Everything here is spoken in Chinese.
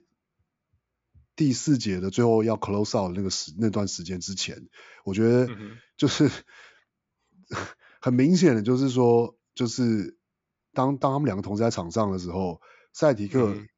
第四节的最后要 close out 的那个时那段时间之前，我觉得就是、嗯、很明显的，就是说，就是当当他们两个同时在场上的时候。赛迪克